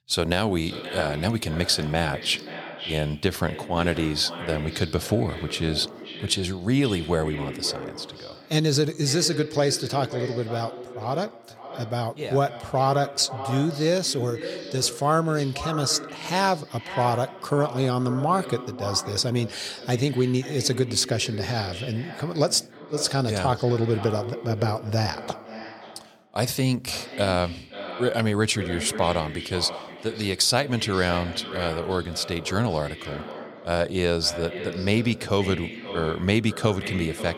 So now we uh, now we can mix and match in different quantities than we could before, which is which is really where we want the science to go and is it, is this a good place to talk a little bit about product about yeah. what products do this or does farmer and chemist have a product currently on the market that does this i mean i think we need it's a good discussion to have and come on, let's let's kind of yeah. talk a little bit about that i think uh, i mean richard you're spot on because the, the excitement around uh, the oregon state journal article uh, is that, that maybe COVID or maybe COVID can be